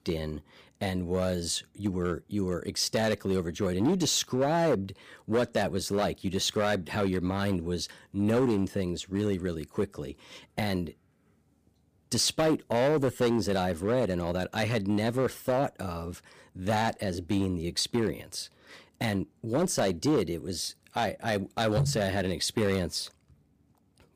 in and was you were you were ecstatically overjoyed. And you described what that was like. You described how your mind was noting things really, really quickly. And despite all the things that I've read and all that, I had never thought of that as being the experience. And once I did, it was, I, I, I won't say I had an experience